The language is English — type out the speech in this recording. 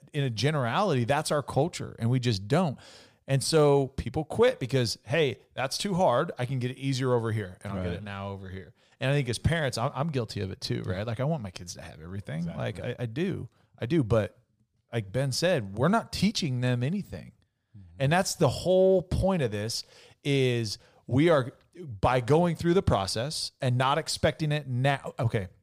in a generality that's our culture and we just don't and so people quit because hey that's too hard i can get it easier over here and i'll right. get it now over here and i think as parents i'm guilty of it too right like i want my kids to have everything exactly. like I, I do i do but like ben said we're not teaching them anything mm-hmm. and that's the whole point of this is we are by going through the process and not expecting it now okay